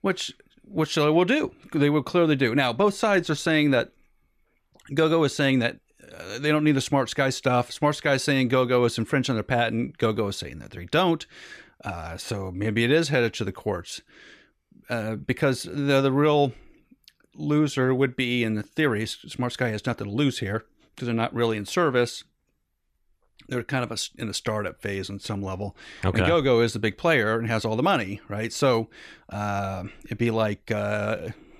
which, which they will do. They will clearly do. Now, both sides are saying that. GoGo is saying that uh, they don't need the SmartSky stuff. SmartSky is saying GoGo is infringing on their patent. GoGo is saying that they don't. Uh, so maybe it is headed to the courts. Uh, because the, the real loser would be in the theories. SmartSky has nothing to lose here because they're not really in service. They're kind of a, in a startup phase on some level. Okay. And GoGo is the big player and has all the money, right? So uh, it'd be like... Uh,